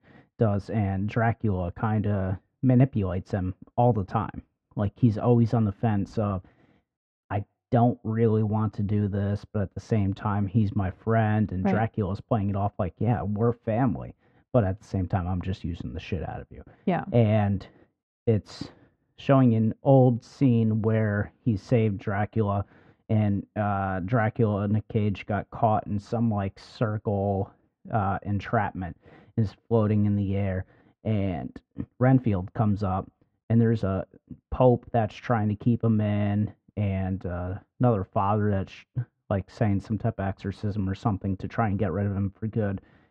does, and Dracula kind of manipulates him all the time. Like he's always on the fence of. Don't really want to do this, but at the same time, he's my friend, and right. Dracula's playing it off like, yeah, we're family, but at the same time, I'm just using the shit out of you. Yeah. And it's showing an old scene where he saved Dracula, and uh, Dracula in a cage got caught in some like circle uh, entrapment, is floating in the air, and Renfield comes up, and there's a Pope that's trying to keep him in and uh, another father that's sh- like saying some type of exorcism or something to try and get rid of him for good